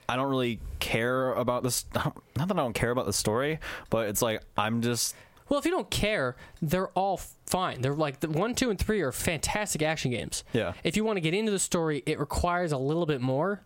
I don't really care about this. Not that I don't care about the story, but it's like I am just. Well, if you don't care, they're all fine they're like the 1 2 and 3 are fantastic action games yeah if you want to get into the story it requires a little bit more